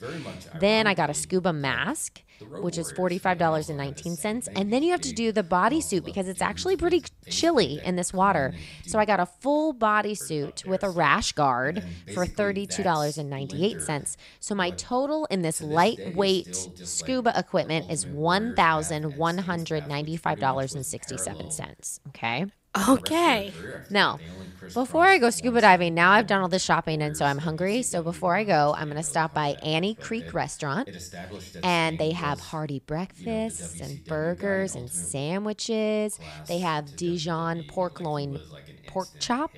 Then I got a scuba mask which is $45.19 and then you have to do the bodysuit because it's actually pretty chilly in this water so i got a full bodysuit with a rash guard for $32.98 so my total in this lightweight scuba equipment is $1195.67 okay okay now before i go scuba diving now i've done all this shopping and so i'm hungry so before i go i'm going to stop by annie creek restaurant and they have hearty breakfasts and burgers and sandwiches. They have Dijon pork loin pork